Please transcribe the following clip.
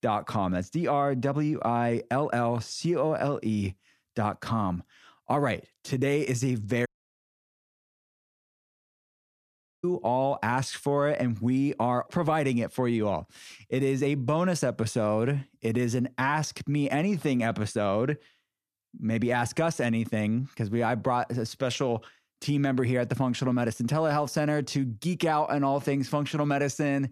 that's d r w i l l c o l e.com all right today is a very all asked for it and we are providing it for you all it is a bonus episode it is an ask me anything episode maybe ask us anything cuz we i brought a special team member here at the functional medicine telehealth center to geek out on all things functional medicine